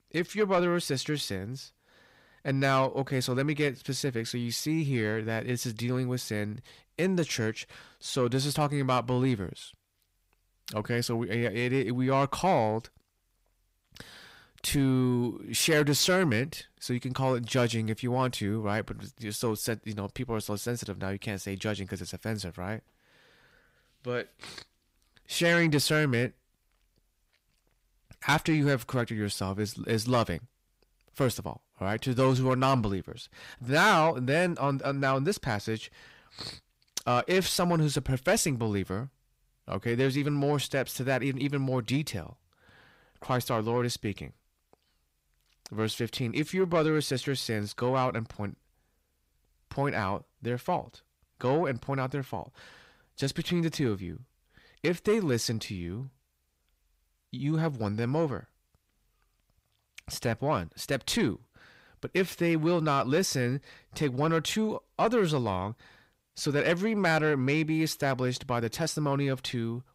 If your brother or sister sins, and now okay, so let me get specific. So you see here that this is dealing with sin in the church, so this is talking about believers. Okay, so we it, it, we are called to share discernment, so you can call it judging if you want to right but you're so sen- you know people are so sensitive now you can 't say judging because it's offensive right but sharing discernment after you have corrected yourself is is loving first of all right to those who are non-believers now then on, on now in this passage uh, if someone who's a professing believer okay there's even more steps to that even even more detail Christ our Lord is speaking. Verse 15, if your brother or sister sins, go out and point, point out their fault. Go and point out their fault. Just between the two of you. If they listen to you, you have won them over. Step one. Step two, but if they will not listen, take one or two others along so that every matter may be established by the testimony of two